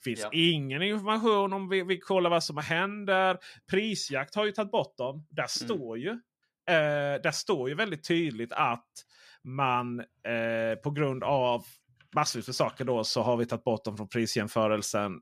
finns ja. ingen information om vi, vi kollar vad som händer. Prisjakt har ju tagit bort dem. Där, mm. eh, där står ju väldigt tydligt att man eh, på grund av Massvis för saker då så har vi tagit bort dem från prisjämförelsen.